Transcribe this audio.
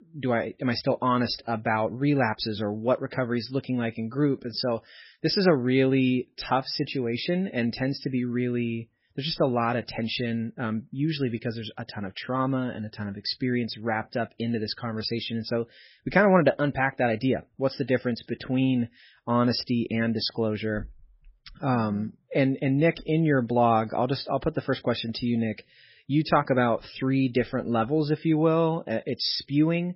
do i am i still honest about relapses or what recovery is looking like in group and so this is a really tough situation and tends to be really there's just a lot of tension um, usually because there's a ton of trauma and a ton of experience wrapped up into this conversation and so we kind of wanted to unpack that idea what's the difference between honesty and disclosure um, and, and nick in your blog i'll just i'll put the first question to you nick you talk about three different levels if you will it's spewing